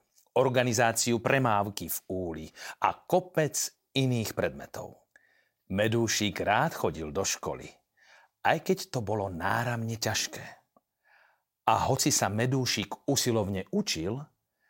organizáciu premávky v Úli a kopec iných predmetov. Medúšik rád chodil do školy, aj keď to bolo náramne ťažké. A hoci sa Medúšik usilovne učil,